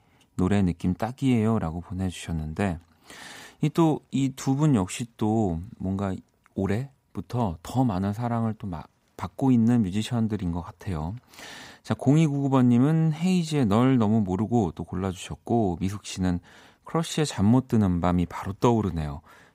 노래 느낌 딱이에요라고 보내주셨는데 이또이두분 역시 또 뭔가 올해부터 더 많은 사랑을 또막 받고 있는 뮤지션들인 것 같아요. 자, 0299번님은 헤이즈의 널 너무 모르고 또 골라주셨고 미숙씨는 크러쉬의 잠못 드는 밤이 바로 떠오르네요.